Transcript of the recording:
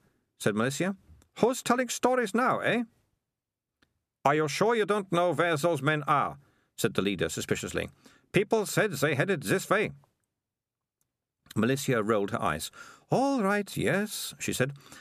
said Melissa. Who's telling stories now, eh? Are you sure you don't know where those men are? said the leader suspiciously. People said they headed this way. Melissa rolled her eyes. All right, yes, she said.